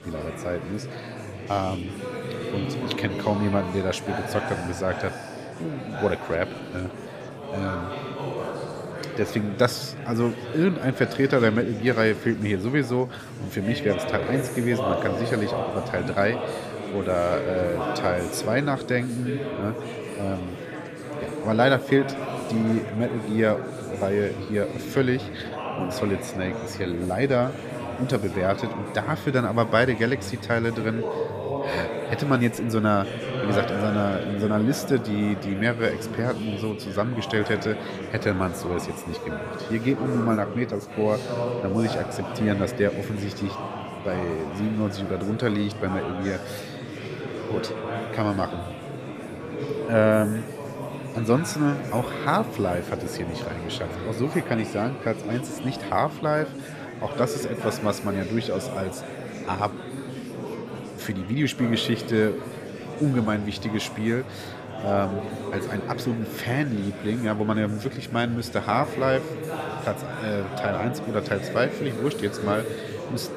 aller Zeiten ist. Und ich kenne kaum jemanden, der das Spiel gezockt hat und gesagt hat, what a crap. Deswegen, das, also irgendein Vertreter der Metal Gear-Reihe fehlt mir hier sowieso. Und für mich wäre es Teil 1 gewesen. Man kann sicherlich auch über Teil 3 oder äh, Teil 2 nachdenken. Ja, ähm, ja, aber leider fehlt die Metal Gear-Reihe hier völlig. Und Solid Snake ist hier leider unterbewertet. Und dafür dann aber beide Galaxy-Teile drin hätte man jetzt in so einer. Wie gesagt, in seiner in so einer Liste, die, die mehrere Experten und so zusammengestellt hätte, hätte man es sowas jetzt nicht gemacht. Hier geht man nun mal nach Metascore und da muss ich akzeptieren, dass der offensichtlich bei 97 oder drunter liegt, bei Metal Gear. Gut, kann man machen. Ähm, ansonsten auch Half-Life hat es hier nicht reingeschafft. Auch so viel kann ich sagen, Platz 1 ist nicht Half-Life. Auch das ist etwas, was man ja durchaus als A- für die Videospielgeschichte. Ungemein wichtiges Spiel, ähm, als einen absoluten Fanliebling, ja, wo man ja wirklich meinen müsste, Half-Life, Platz äh, Teil 1 oder Teil 2, völlig wurscht jetzt mal,